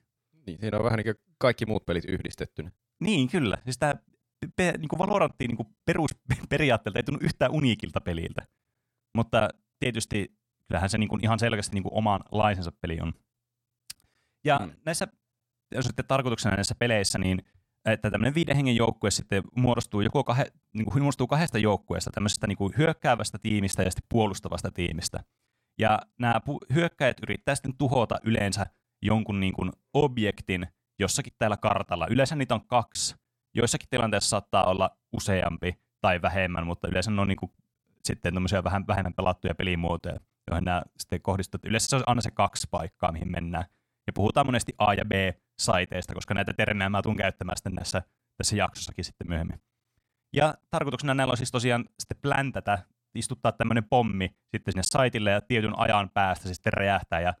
Niin, siinä on vähän niin kuin kaikki muut pelit yhdistettynä. Niin, kyllä. Siis tää, pe, niinku niinku perusperiaatteelta ei tunnu yhtään uniikilta peliltä, mutta tietysti kyllähän se niinku ihan selkeästi niin oman peli on. Ja hmm. näissä, jos olette tarkoituksena näissä peleissä, niin että tämmöinen viiden hengen joukkue sitten muodostuu, joku kahde, niinku muodostuu kahdesta joukkueesta, tämmöisestä niinku hyökkäävästä tiimistä ja puolustavasta tiimistä. Ja nämä hyökkäjät yrittää sitten tuhota yleensä jonkun niinku objektin jossakin täällä kartalla. Yleensä niitä on kaksi, Joissakin tilanteissa saattaa olla useampi tai vähemmän, mutta yleensä ne on niin sitten vähän vähemmän pelattuja pelimuotoja, joihin nämä kohdistuvat. Yleensä se on aina se kaksi paikkaa, mihin mennään. Ja puhutaan monesti A- ja B-saiteista, koska näitä termejä mä tulen käyttämään sitten näissä, tässä jaksossakin sitten myöhemmin. Ja tarkoituksena näillä on siis tosiaan sitten pläntätä, istuttaa tämmöinen pommi sitten sinne saitille ja tietyn ajan päästä sitten räjähtää ja